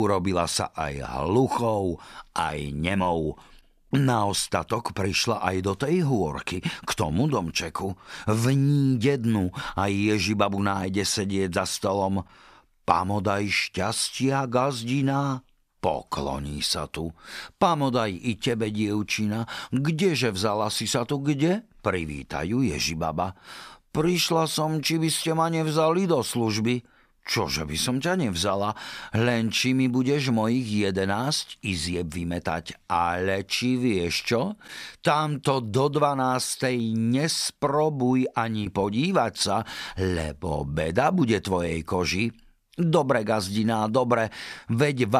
sa aj hluchou, aj nemou. Na ostatok prišla aj do tej hôrky, k tomu domčeku. V ní dednu a Ježi nájde sedieť za stolom. Pamodaj šťastia, gazdina, Pokloní sa tu. Pamodaj i tebe, dievčina. Kdeže vzala si sa tu, kde? Privítajú Ježibaba. Prišla som, či by ste ma nevzali do služby. Čože by som ťa nevzala? Len či mi budeš mojich jedenáct izieb vymetať. Ale či vieš čo? Tamto do dvanástej nesprobuj ani podívať sa, lebo beda bude tvojej koži. Dobre, gazdiná, dobre, veď